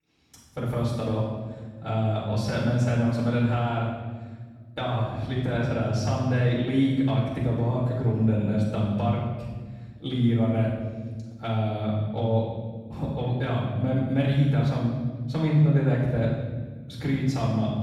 För det första då. Uh, och sen, men sen också med den här ja, lite sådär Sunday League-aktiga bakgrunden nästan. Parklirare. Uh, och, och, ja, med, med ritar som, som inte nu direkt är, skrytsamma,